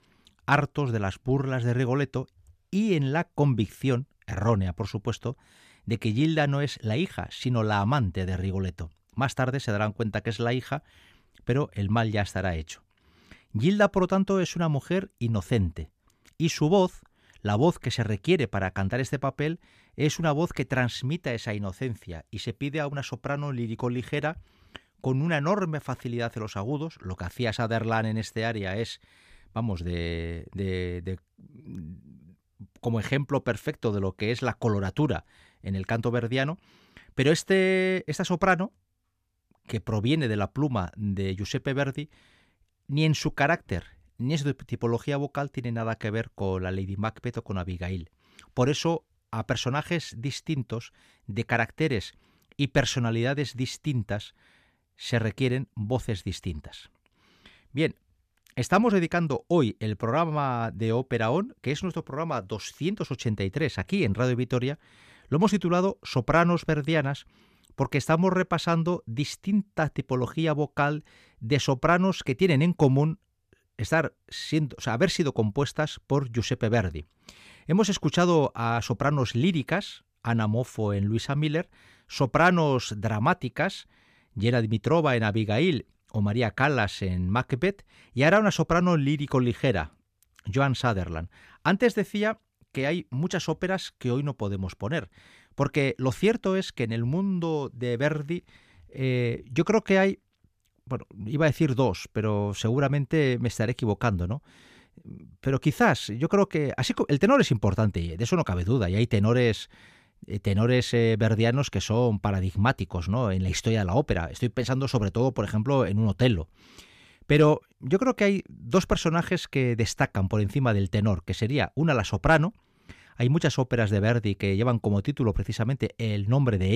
hartos de las burlas de Rigoletto y en la convicción, errónea por supuesto, de que Gilda no es la hija, sino la amante de Rigoletto. Más tarde se darán cuenta que es la hija, pero el mal ya estará hecho. Gilda, por lo tanto, es una mujer inocente y su voz, la voz que se requiere para cantar este papel, es una voz que transmita esa inocencia y se pide a una soprano lírico ligera con una enorme facilidad en los agudos, lo que hacía Saderlan en este área es, vamos, de, de, de como ejemplo perfecto de lo que es la coloratura en el canto verdiano, pero este esta soprano, que proviene de la pluma de Giuseppe Verdi, ni en su carácter, ni en su tipología vocal tiene nada que ver con la Lady Macbeth o con Abigail. Por eso, a personajes distintos, de caracteres y personalidades distintas, se requieren voces distintas. Bien, estamos dedicando hoy el programa de Ópera On, que es nuestro programa 283 aquí en Radio Vitoria, lo hemos titulado Sopranos verdianas porque estamos repasando distinta tipología vocal de sopranos que tienen en común estar siendo, o sea, haber sido compuestas por Giuseppe Verdi. Hemos escuchado a sopranos líricas, Moffo en Luisa Miller, sopranos dramáticas Yelena Dimitrova en Abigail o María Callas en Macbeth y ahora una soprano lírico ligera, Joan Sutherland. Antes decía que hay muchas óperas que hoy no podemos poner porque lo cierto es que en el mundo de Verdi eh, yo creo que hay bueno iba a decir dos pero seguramente me estaré equivocando no pero quizás yo creo que así el tenor es importante de eso no cabe duda y hay tenores Tenores eh, verdianos que son paradigmáticos ¿no? en la historia de la ópera. Estoy pensando sobre todo, por ejemplo, en un otelo. Pero yo creo que hay dos personajes que destacan por encima del tenor, que sería una la soprano. Hay muchas óperas de Verdi que llevan como título precisamente el nombre de